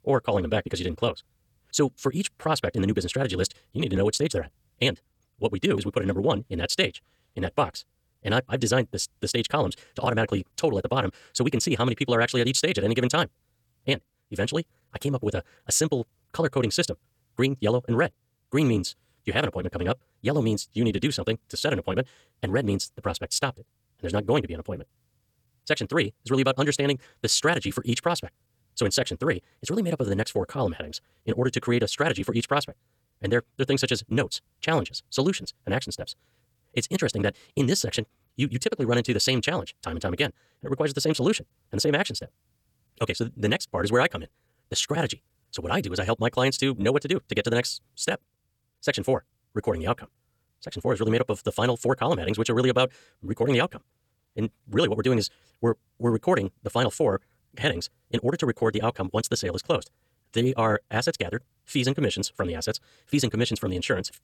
Or calling them back because you didn't close. So, for each prospect in the new business strategy list, you need to know what stage they're at. And what we do is we put a number one in that stage, in that box. And I've, I've designed this, the stage columns to automatically total at the bottom so we can see how many people are actually at each stage at any given time. And eventually, I came up with a, a simple color coding system. Green, yellow, and red. Green means you have an appointment coming up. Yellow means you need to do something to set an appointment. And red means the prospect stopped it and there's not going to be an appointment. Section three is really about understanding the strategy for each prospect. So in Section three, it's really made up of the next four column headings in order to create a strategy for each prospect. And there are things such as notes. Challenges, solutions, and action steps. It's interesting that in this section, you, you typically run into the same challenge time and time again, and it requires the same solution and the same action step. Okay, so the next part is where I come in the strategy. So, what I do is I help my clients to know what to do to get to the next step. Section four, recording the outcome. Section four is really made up of the final four column headings, which are really about recording the outcome. And really, what we're doing is we're, we're recording the final four headings in order to record the outcome once the sale is closed. They are assets gathered, fees and commissions from the assets, fees and commissions from the insurance, if